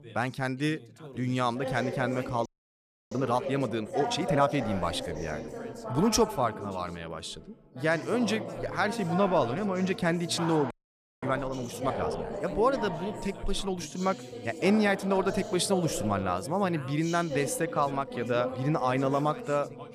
ben kendi... Dünyamda kendi kendime kaldığımda rahatlayamadığım o şeyi telafi edeyim başka bir yerde diye. Bunun çok farkına varmaya başladım Yani önce her şey buna bağlanıyor ama önce kendi içinde o güvenli alanı oluşturmak lazım yani. Ya bu arada bunu tek başına oluşturmak... ya En nihayetinde orada tek başına oluşturman lazım ama hani birinden destek almak ya da... Birini aynalamak da